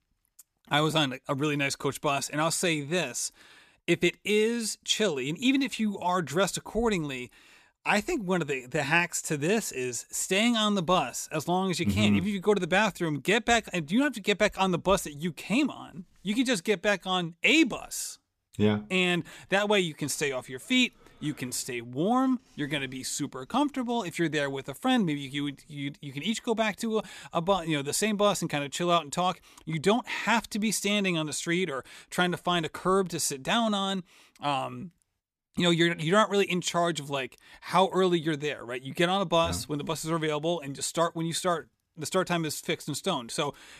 I was on a really nice coach bus and I'll say this. If it is chilly and even if you are dressed accordingly, I think one of the, the hacks to this is staying on the bus as long as you can. Mm-hmm. Even if you go to the bathroom, get back and you don't have to get back on the bus that you came on. You can just get back on a bus. Yeah. And that way you can stay off your feet. You can stay warm. You're gonna be super comfortable. If you're there with a friend, maybe you you, you can each go back to a, a bu- you know the same bus and kind of chill out and talk. You don't have to be standing on the street or trying to find a curb to sit down on. Um, you know, you're you not really in charge of like how early you're there, right? You get on a bus yeah. when the buses are available and just start when you start the start time is fixed and stoned. So